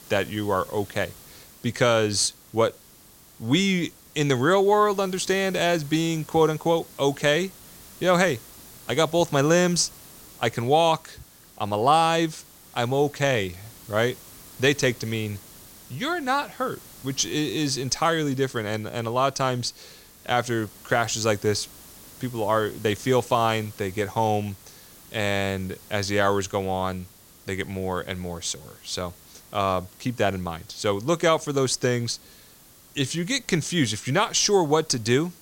that you are okay because what we in the real world understand as being quote unquote okay you know hey i got both my limbs i can walk i'm alive i'm okay right they take to mean you're not hurt which is entirely different and and a lot of times after crashes like this people are they feel fine they get home and as the hours go on, they get more and more sore. So uh, keep that in mind. So look out for those things. If you get confused, if you're not sure what to do,